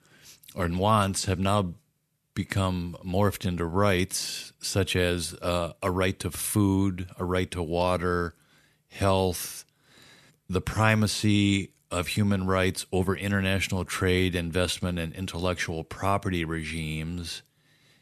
or wants have now. Become morphed into rights such as uh, a right to food, a right to water, health, the primacy of human rights over international trade, investment, and intellectual property regimes.